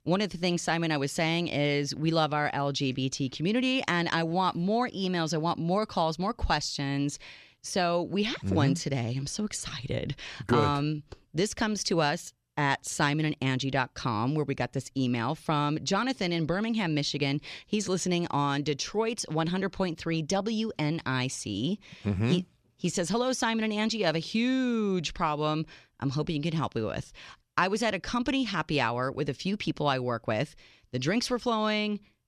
one of the things simon i was saying is we love our lgbt community and i want more emails i want more calls more questions so we have mm-hmm. one today i'm so excited Good. Um, this comes to us at simonandangie.com where we got this email from jonathan in birmingham michigan he's listening on detroit's 100.3 w-n-i-c mm-hmm. he, he says hello simon and angie i have a huge problem i'm hoping you can help me with I was at a company happy hour with a few people I work with. The drinks were flowing.